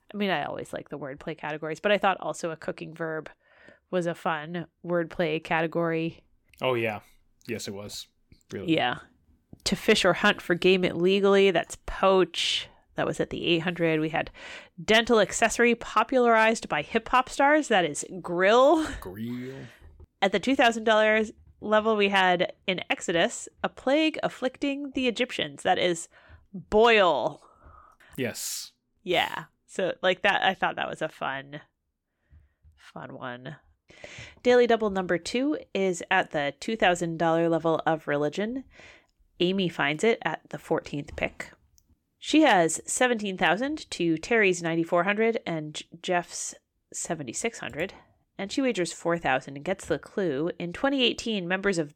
I mean, I always like the word play categories, but I thought also a cooking verb was a fun wordplay category. Oh yeah, yes, it was. Really? Yeah. To fish or hunt for game illegally, that's poach. That was at the 800. We had dental accessory popularized by hip-hop stars, that is grill. Grill. At the $2,000 level, we had in Exodus, a plague afflicting the Egyptians, that is boil. Yes. Yeah. So like that, I thought that was a fun, fun one. Daily Double number two is at the $2,000 level of religion amy finds it at the 14th pick she has 17000 to terry's 9400 and jeff's 7600 and she wagers 4000 and gets the clue in 2018 members of